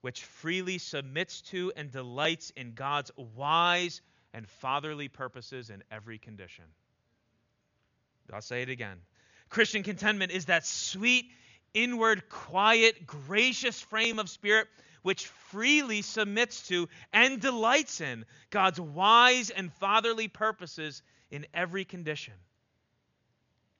which freely submits to and delights in God's wise and fatherly purposes in every condition. I'll say it again Christian contentment is that sweet, inward, quiet, gracious frame of spirit. Which freely submits to and delights in God's wise and fatherly purposes in every condition.